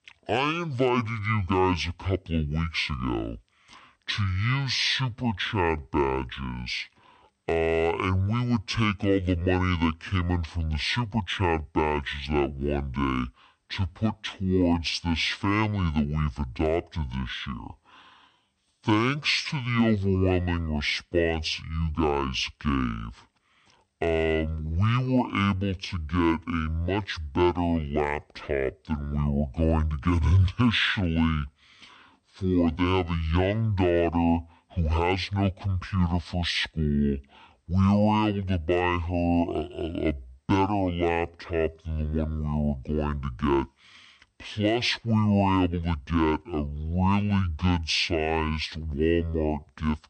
I invited you guys a couple of weeks ago to use Super Chat badges, uh, and we would take all the money that came in from the Super Chat badges that one day to put towards this family that we've adopted this year. Thanks to the overwhelming response that you guys gave, um, we were able to get a much better laptop than we were going to get initially. For, they have a young daughter who has no computer for school we were able to buy her a, a better laptop than the one we were going to get plus we were able to get a really good sized walmart gift